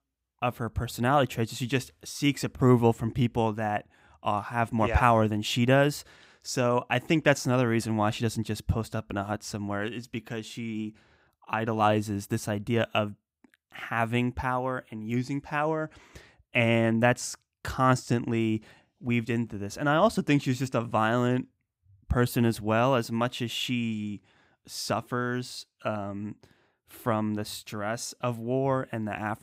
of her personality traits is she just seeks approval from people that uh, have more yeah. power than she does. So I think that's another reason why she doesn't just post up in a hut somewhere is because she idolizes this idea of having power and using power. And that's constantly. Weaved into this, and I also think she's just a violent person as well. As much as she suffers um, from the stress of war and the